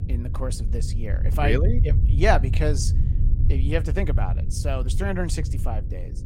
in the course of this year. If really? I, if, yeah, because you have to think about it. So there's 365 days.